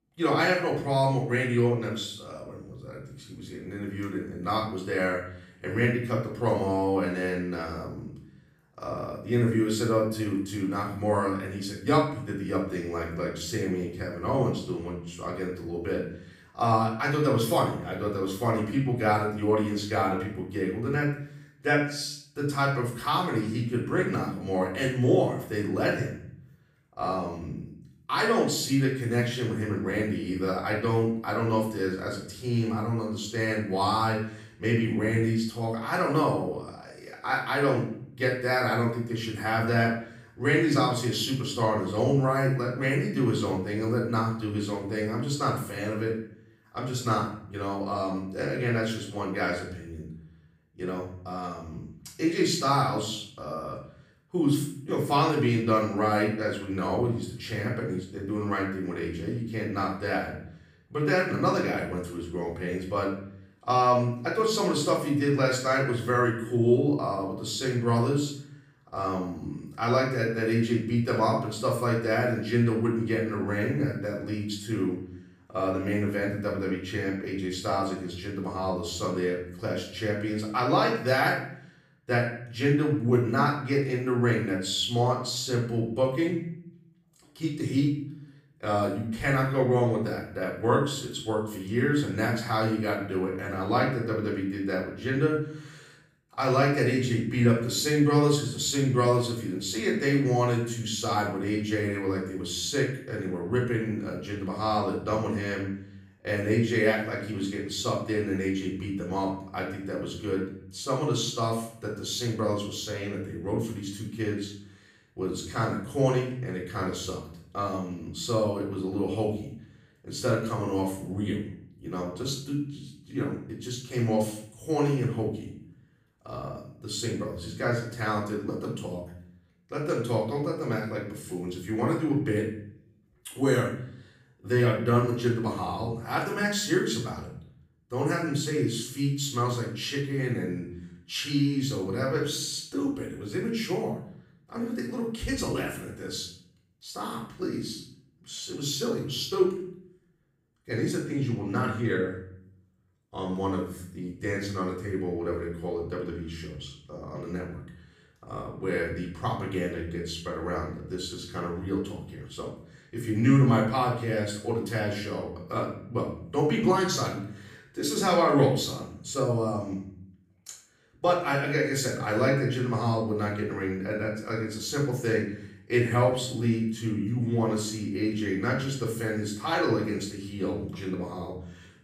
you know, I have no problem with Randy Orton. That's uh, when was that? I think he was getting interviewed, and, and Knock was there, and Randy cut the promo, and then. Um, uh, the interviewer said out oh, to to Nakamura, and he said, "Yup." He did the "yup" thing, like like Sammy and Kevin Owens doing, which I'll get into a little bit. Uh, I thought that was funny. I thought that was funny. People got it. The audience got it. People giggled, and that that's the type of comedy he could bring Nakamura and more if they let him. Um, I don't see the connection with him and Randy either. I don't. I don't know if there's as a team. I don't understand why. Maybe Randy's talk. I don't know. I I, I don't get that I don't think they should have that Randy's obviously a superstar in his own right let Randy do his own thing and let knock do his own thing I'm just not a fan of it I'm just not you know um again that's just one guy's opinion you know um AJ Styles uh who's you know finally being done right as we know he's the champ and he's they're doing the right thing with AJ you can't knock that but then another guy went through his growing pains but um, I thought some of the stuff he did last night was very cool uh, with the Singh brothers. Um, I like that that AJ beat them up and stuff like that. And Jinder wouldn't get in the ring. Uh, that leads to uh, the main event: the WWE champ AJ Styles against Jinder Mahal this Sunday at Clash of Champions. I like that that Jinder would not get in the ring. That's smart, simple booking. Keep the heat. Uh, you cannot go wrong with that that works it's worked for years and that's how you got to do it and i like that wwe did that with jinder i like that aj beat up the sing brothers because the sing brothers if you didn't see it they wanted to side with aj they were like they were sick and they were ripping uh, jinder mahal had done with him and aj act like he was getting sucked in and aj beat them up i think that was good some of the stuff that the sing brothers were saying that they wrote for these two kids was kind of corny and it kind of sucked. Um, so it was a little hokey instead of coming off real. You know, just, just you know, it just came off corny and hokey. Uh, the Singh brothers. These guys are talented. Let them talk. Let them talk. Don't let them act like buffoons. If you want to do a bit where they are done with Jinder Mahal, have them act serious about it. Don't have them say his feet smells like chicken and cheese or whatever. It was stupid, it was immature. I don't even think little kids are laughing at this. Stop, please. It was, it was silly. It was stupid. Again, these are things you will not hear on one of the Dancing on the Table, whatever they call it, WWE shows uh, on the network uh, where the propaganda gets spread around. This is kind of real talk here. So if you're new to my podcast or the Taz show, uh, well, don't be blindsided. This is how I roll, son. So. Um, but I, like I said, I like that Jinder Mahal would not get in the ring, and that's like it's a simple thing. It helps lead to you want to see AJ not just defend his title against the heel Jinder Mahal.